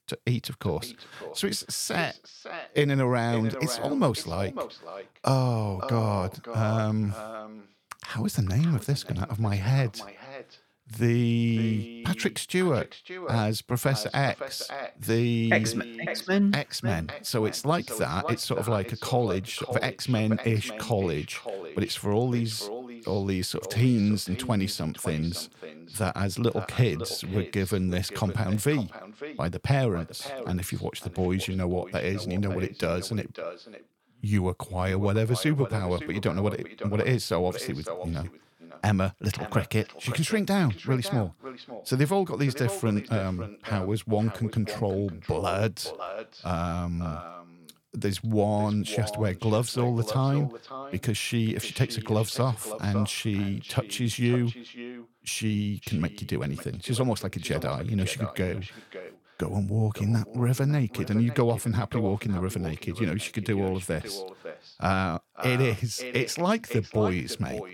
to eat, of course. So it's set in and around. It's almost like oh god um how is the name of this going out of my head the patrick stewart as professor x the x-men x-men, X-Men. so it's like that it's sort of like a college sort of x-men ish college but it's for all these all these sort of teens and 20 somethings that as little kids were given this compound v by the parents and if you've watched the boys you know what that is and you know what it does and it you acquire whatever superpower, but you don't know what it what it is. So obviously, with you know Emma Little Cricket, she can shrink down really small. So they've all got these different um, powers. One can control blood. Um, there's one she has to wear gloves all the time because she, if she takes her gloves off and she touches you, she can make you do anything. She's almost like a Jedi. You know, she could go go and walk in that river naked and you go off and happily walk in the river naked you know she could do all of this uh, it is it's like the boys mate